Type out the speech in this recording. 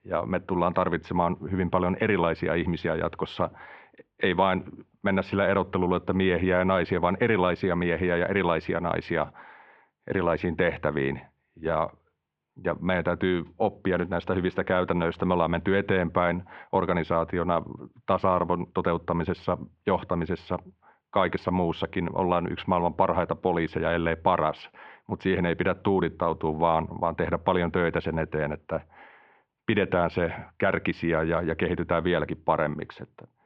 me tullaan tarvitsemaan hyvin paljon erilaisia ihmisiä jatkossa. Ei vain mennä sillä erottelulla, että miehiä ja naisia, vaan erilaisia miehiä ja erilaisia naisia erilaisiin tehtäviin. Ja, ja meidän täytyy oppia nyt näistä hyvistä käytännöistä. Me ollaan menty eteenpäin organisaationa, tasa-arvon toteuttamisessa, johtamisessa, kaikessa muussakin. Ollaan yksi maailman parhaita poliiseja, ellei paras, mutta siihen ei pidä tuudittautua, vaan vaan tehdä paljon töitä sen eteen, että pidetään se kärkisiä ja, ja kehitetään vieläkin paremmiksi. Että.